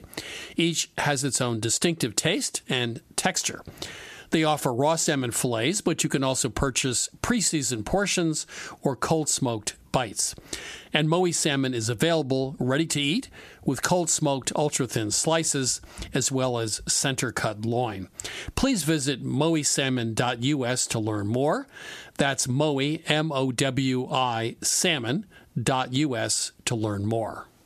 Each has its own distinctive taste and texture. They offer raw salmon fillets, but you can also purchase pre-seasoned portions or cold-smoked bites. And Mowie Salmon is available ready to eat with cold smoked ultra thin slices as well as center cut loin. Please visit moeysalmon.us to learn more. That's moey, M O W I salmon.us to learn more.